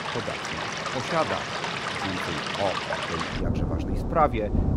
podatnik posiada. Więcej o tej jakże ważnej sprawie.